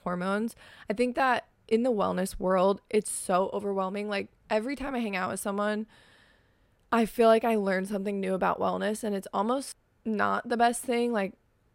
hormones. I think that in the wellness world, it's so overwhelming. Like every time I hang out with someone, i feel like i learned something new about wellness and it's almost not the best thing like